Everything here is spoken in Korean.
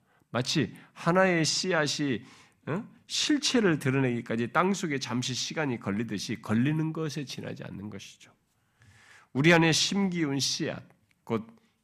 마치 하나의 씨앗이 응? 실체를 드러내기까지 땅속에 잠시 시간이 걸리듯이 걸리는 것에 지나지 않는 것이죠. 우리 안에 심기운 씨앗,